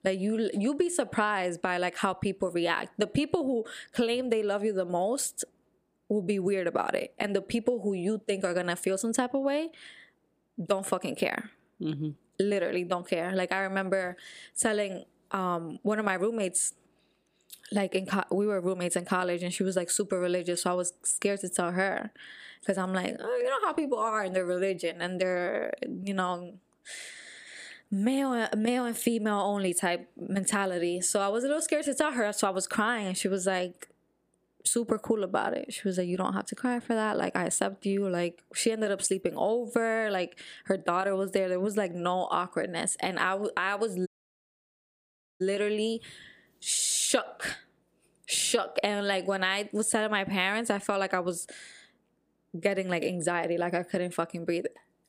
like you you'll be surprised by like how people react the people who claim they love you the most Will be weird about it, and the people who you think are gonna feel some type of way, don't fucking care. Mm-hmm. Literally, don't care. Like I remember telling um, one of my roommates, like in co- we were roommates in college, and she was like super religious, so I was scared to tell her because I'm like, oh, you know how people are in their religion and their you know male male and female only type mentality. So I was a little scared to tell her. So I was crying, and she was like. Super cool about it. She was like, You don't have to cry for that. Like, I accept you. Like, she ended up sleeping over. Like, her daughter was there. There was like no awkwardness. And I, w- I was literally shook, shook. And like, when I was telling my parents, I felt like I was getting like anxiety. Like, I couldn't fucking breathe.